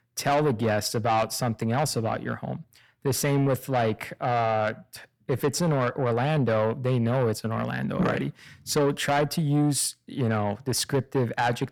tell the guests about something else about your home. The same with like uh if it's in Orlando, they know it's in Orlando already. Right. So try to use you know descriptive